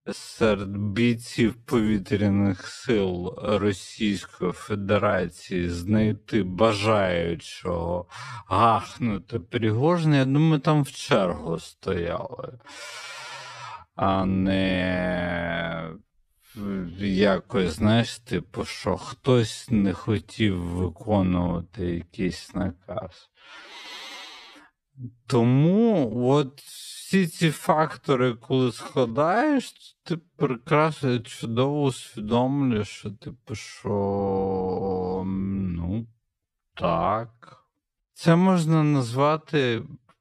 серед бійців повітряних сил Російської Федерації, знайти бажаючого гахнути пригожня, я думаю, там в чергу стояли, а не якось, знаєш, типу, що хтось не хотів виконувати якийсь наказ. Тому, от всі ці фактори, коли складаєш, то ти прекрасно, чудово усвідомлюєш, що, типу, що ну так. Це можна назвати